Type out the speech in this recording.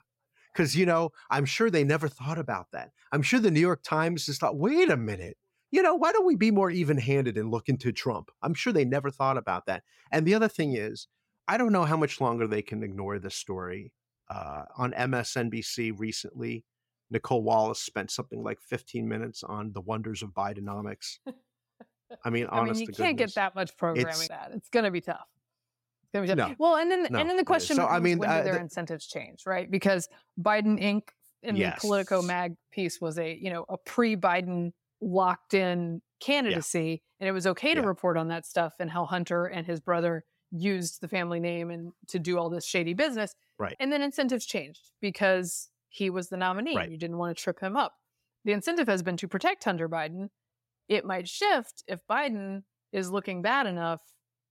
Because, you know, I'm sure they never thought about that. I'm sure the New York Times just thought, wait a minute, you know, why don't we be more even handed and look into Trump? I'm sure they never thought about that. And the other thing is, I don't know how much longer they can ignore this story. Uh, on MSNBC recently, Nicole Wallace spent something like 15 minutes on the wonders of Bidenomics. I mean, honestly, I mean, you can't goodness. get that much programming, it's, it. it's going to be tough. No, well, and then no, and then the question is so, I mean, whether uh, their the, incentives change, right? Because Biden Inc. in yes. the Politico Mag piece was a you know a pre-Biden locked-in candidacy, yeah. and it was okay to yeah. report on that stuff and how Hunter and his brother used the family name and to do all this shady business, right? And then incentives changed because he was the nominee. Right. You didn't want to trip him up. The incentive has been to protect Hunter Biden. It might shift if Biden is looking bad enough